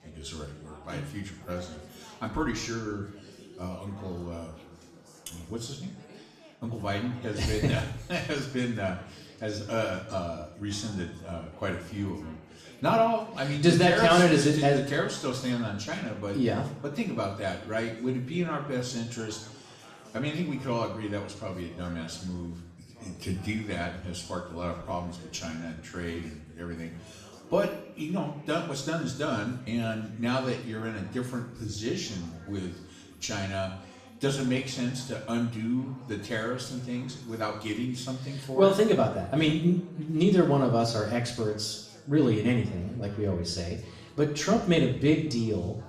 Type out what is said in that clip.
is the right word by a future president. I'm pretty sure, uh, Uncle, uh, what's his name, Uncle Biden has been uh, has been uh, has uh, uh, rescinded uh, quite a few of them. Not all. I mean, does that count as The tariffs as... still stand on China, but yeah. But think about that, right? Would it be in our best interest? I mean, I think we could all agree that was probably a dumbass move to do that, and has sparked a lot of problems with China and trade and everything. But you know, what's done is done, and now that you're in a different position with China, doesn't make sense to undo the tariffs and things without getting something for well, it. Well, think about that. I mean, but, n- neither one of us are experts really in anything, like we always say. But Trump mm-hmm. made a big deal.